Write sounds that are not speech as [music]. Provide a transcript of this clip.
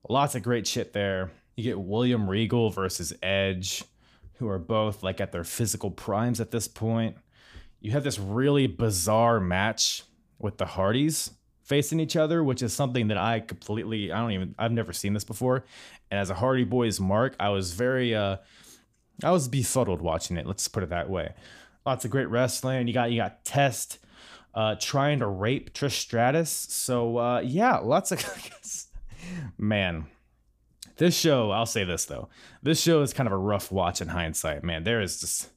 lots of great shit there you get william regal versus edge who are both like at their physical primes at this point you have this really bizarre match with the hardys Facing each other, which is something that I completely—I don't even—I've never seen this before. And as a Hardy Boys mark, I was very—I uh I was befuddled watching it. Let's put it that way. Lots of great wrestling. You got you got Test uh trying to rape Trish Stratus. So uh, yeah, lots of [laughs] man. This show—I'll say this though—this show is kind of a rough watch in hindsight. Man, there is just,